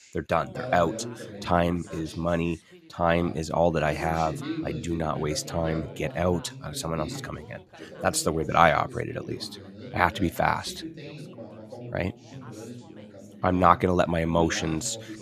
they're done they're out time is money time is all that i have i do not waste time get out uh, someone else is coming in that's the way that i operated at least i have to be fast right i'm not going to let my emotions